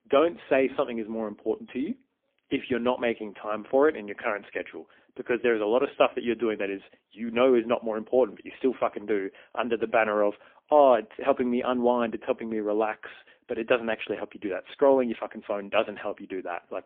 don't say something is more important to you if you're not making time for it in your current schedule because there is a lot of stuff that you're doing that is, you know, is not more important, but you still fucking do under the banner of, oh, it's helping me unwind, it's helping me relax, but it doesn't actually help you do that. scrolling your fucking phone doesn't help you do that.